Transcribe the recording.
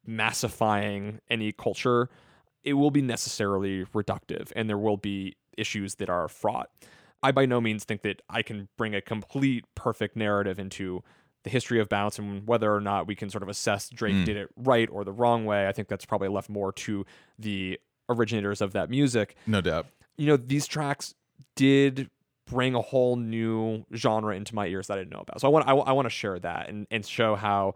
massifying any culture it will be necessarily reductive and there will be issues that are fraught i by no means think that i can bring a complete perfect narrative into the history of bounce and whether or not we can sort of assess Drake mm. did it right or the wrong way. I think that's probably left more to the originators of that music. No doubt. You know, these tracks did bring a whole new genre into my ears that I didn't know about. So I want, I, I want to share that and and show how